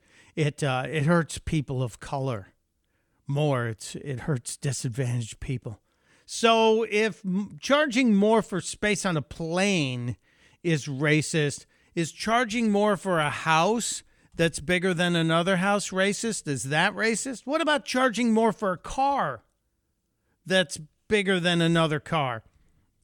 it. Uh, it hurts people of color more. It's it hurts disadvantaged people. So if charging more for space on a plane is racist, is charging more for a house? That's bigger than another house, racist? Is that racist? What about charging more for a car that's bigger than another car?